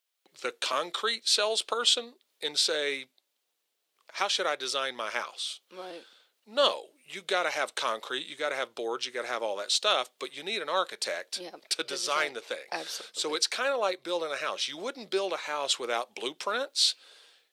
the concrete salesperson and say, How should I design my house? Right. No, you got to have concrete, you got to have boards, you got to have all that stuff, but you need an architect yeah, to design right. the thing. Absolutely. So it's kind of like building a house. You wouldn't build a house without blueprints.